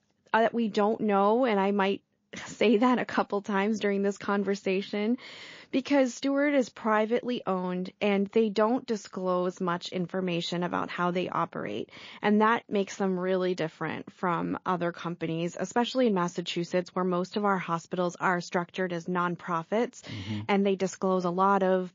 uh, that we don't know and I might Say that a couple times during this conversation because Stewart is privately owned and they don't disclose much information about how they operate. And that makes them really different from other companies, especially in Massachusetts, where most of our hospitals are structured as nonprofits Mm -hmm. and they disclose a lot of